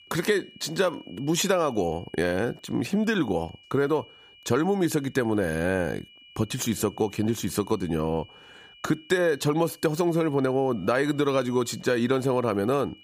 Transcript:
그렇게 진짜 무시당하고 예, 좀 힘들고 그래도 젊음이 있었기 때문에 버틸 수 있었고 견딜 수 있었거든요. 그때 젊었을 때 허송선을 보내고 나이 가 들어 가지고 진짜 이런 생활을 하면은